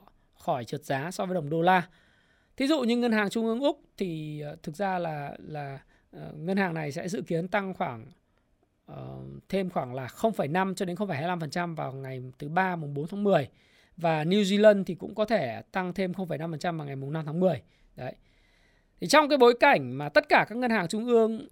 Khỏi trượt giá so với đồng đô la Thí dụ như ngân hàng Trung ương Úc Thì thực ra là là Ngân hàng này sẽ dự kiến tăng khoảng uh, Thêm khoảng là 0,5 cho đến 0,25% Vào ngày thứ 3 mùng 4 tháng 10 Và New Zealand thì cũng có thể Tăng thêm 0,5% vào ngày mùng 5 tháng 10 Đấy thì trong cái bối cảnh mà tất cả các ngân hàng trung ương